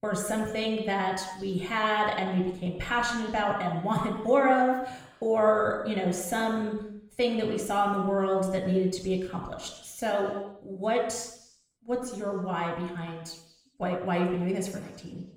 or something that we had, and we became passionate about, and wanted more of, or you know, something that we saw in the world that needed to be accomplished. So, what what's your why behind why, why you've been doing this for nineteen